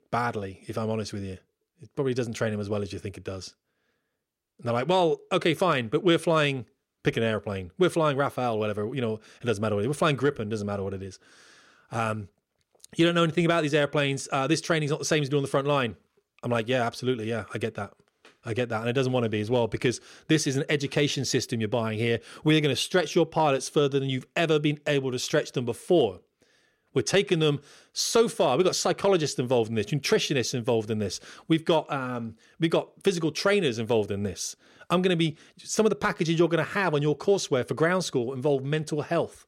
badly if i'm honest with you it probably doesn't train them as well as you think it does And they're like well okay fine but we're flying pick an airplane we're flying rafael whatever you know it doesn't matter what it is. we're flying Gripen, doesn't matter what it is um you don't know anything about these airplanes. Uh, this training's not the same as doing the front line. I'm like, yeah, absolutely. Yeah, I get that. I get that. And it doesn't want to be as well because this is an education system you're buying here. We're going to stretch your pilots further than you've ever been able to stretch them before. We're taking them so far. We've got psychologists involved in this, nutritionists involved in this. We've got, um, we've got physical trainers involved in this. I'm going to be, some of the packages you're going to have on your courseware for ground school involve mental health.